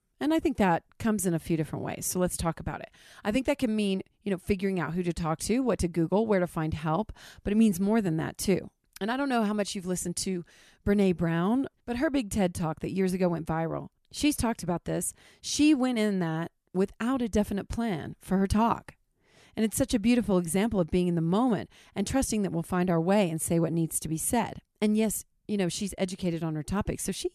And I think that comes in a few different ways. So, let's talk about it. I think that can mean, you know, figuring out who to talk to, what to Google, where to find help. But it means more than that, too and i don't know how much you've listened to brene brown but her big ted talk that years ago went viral she's talked about this she went in that without a definite plan for her talk and it's such a beautiful example of being in the moment and trusting that we'll find our way and say what needs to be said and yes you know she's educated on her topic so she